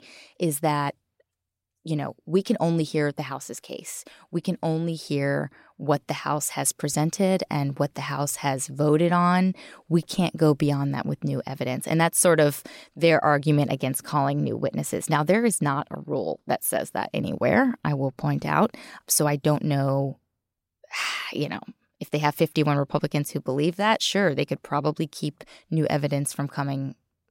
is that, you know, we can only hear the House's case. We can only hear what the House has presented and what the House has voted on. We can't go beyond that with new evidence. And that's sort of their argument against calling new witnesses. Now, there is not a rule that says that anywhere, I will point out. So I don't know. You know, if they have 51 Republicans who believe that, sure, they could probably keep new evidence from coming